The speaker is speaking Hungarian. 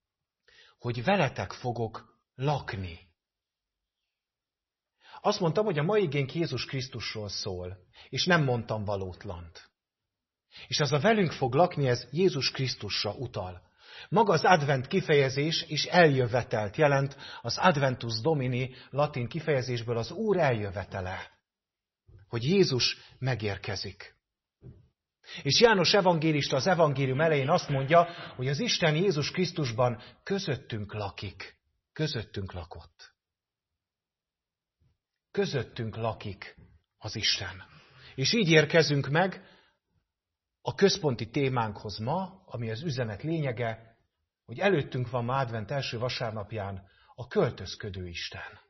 hogy veletek fogok lakni. Azt mondtam, hogy a mai igénk Jézus Krisztusról szól, és nem mondtam valótlant. És az a velünk fog lakni, ez Jézus Krisztusra utal. Maga az advent kifejezés is eljövetelt jelent, az adventus domini latin kifejezésből az úr eljövetele, hogy Jézus megérkezik. És János evangélista az evangélium elején azt mondja, hogy az Isten Jézus Krisztusban közöttünk lakik, közöttünk lakott. Közöttünk lakik az Isten. És így érkezünk meg a központi témánkhoz ma, ami az üzenet lényege: hogy előttünk van ma Mádvent első vasárnapján a költözködő Isten.